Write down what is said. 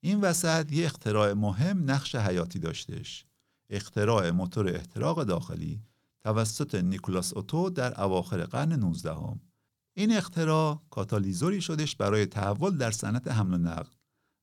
این وسط یک اختراع مهم نقش حیاتی داشتش. اختراع موتور احتراق داخلی توسط نیکولاس اوتو در اواخر قرن 19 هم. این اختراع کاتالیزوری شدش برای تحول در صنعت حمل و نقل